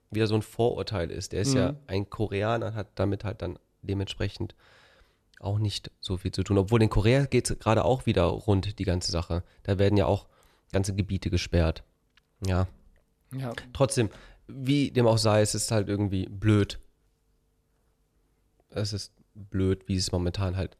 wieder so ein Vorurteil ist der ist mhm. ja ein Koreaner hat damit halt dann dementsprechend auch nicht so viel zu tun obwohl in Korea geht gerade auch wieder rund die ganze Sache da werden ja auch Ganze Gebiete gesperrt. Ja. ja. Trotzdem, wie dem auch sei, es ist halt irgendwie blöd. Es ist blöd, wie es momentan halt